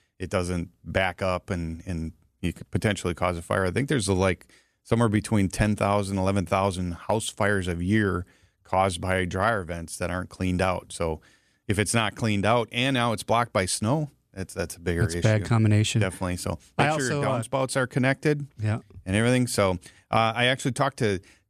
it doesn't back up and, and you could potentially cause a fire i think there's a, like somewhere between 10000 11000 house fires a year caused by dryer vents that aren't cleaned out so if it's not cleaned out and now it's blocked by snow it's, that's a bigger it's issue a bad combination definitely so i sure your downspouts uh, are connected yeah and everything so uh, i actually talked to